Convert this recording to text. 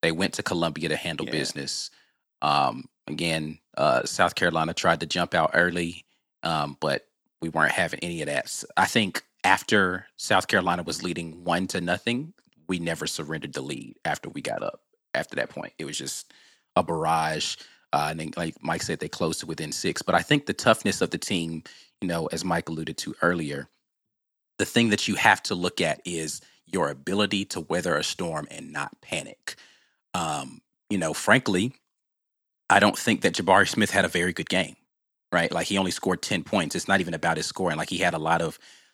They went to Columbia to handle yeah. business. Um, again, uh, south carolina tried to jump out early um, but we weren't having any of that so i think after south carolina was leading one to nothing we never surrendered the lead after we got up after that point it was just a barrage uh, and then, like mike said they closed to within six but i think the toughness of the team you know as mike alluded to earlier the thing that you have to look at is your ability to weather a storm and not panic um, you know frankly I don't think that Jabari Smith had a very good game, right? Like he only scored 10 points. It's not even about his scoring. Like he had a lot of